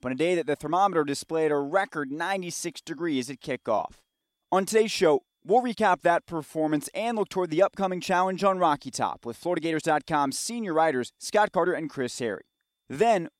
on a day that the thermometer displayed a record 96 degrees at kickoff. On today's show, we'll recap that performance and look toward the upcoming challenge on Rocky Top with FloridaGators.com's senior writers Scott Carter and Chris Harry. Then,